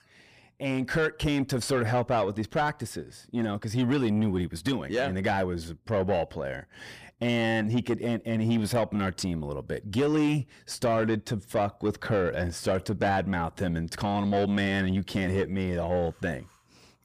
And Kurt came to sort of help out with these practices, you know, because he really knew what he was doing. Yeah. I and mean, the guy was a pro ball player and he could, and, and he was helping our team a little bit. Gilly started to fuck with Kurt and start to badmouth him and calling him old man and you can't hit me, the whole thing.